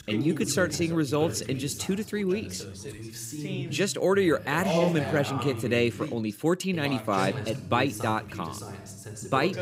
and you could start seeing results in just two to three weeks. Just order your at home impression kit today for only $14.95 at bite.com. Bite